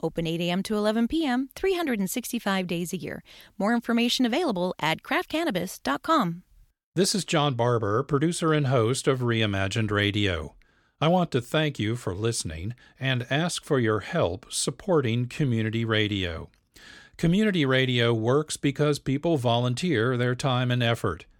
Open 8 a.m. to 11 p.m., 365 days a year. More information available at craftcannabis.com. This is John Barber, producer and host of Reimagined Radio. I want to thank you for listening and ask for your help supporting community radio. Community radio works because people volunteer their time and effort.